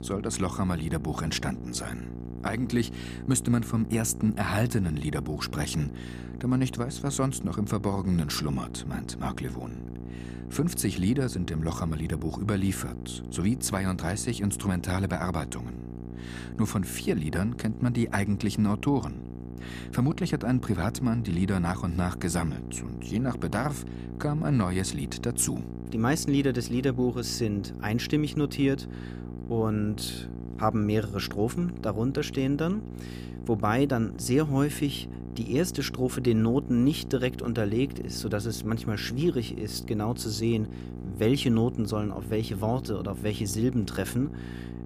soll das Lochhammer-Liederbuch entstanden sein. Eigentlich müsste man vom ersten erhaltenen Liederbuch sprechen, da man nicht weiß, was sonst noch im Verborgenen schlummert, meint Mark Levon. 50 Lieder sind dem Lochhammer-Liederbuch überliefert, sowie 32 instrumentale Bearbeitungen. Nur von vier Liedern kennt man die eigentlichen Autoren. Vermutlich hat ein Privatmann die Lieder nach und nach gesammelt und je nach Bedarf kam ein neues Lied dazu. Die meisten Lieder des Liederbuches sind einstimmig notiert und haben mehrere Strophen, darunter stehen dann, wobei dann sehr häufig die erste Strophe den Noten nicht direkt unterlegt ist, sodass es manchmal schwierig ist, genau zu sehen, welche Noten sollen auf welche Worte oder auf welche Silben treffen.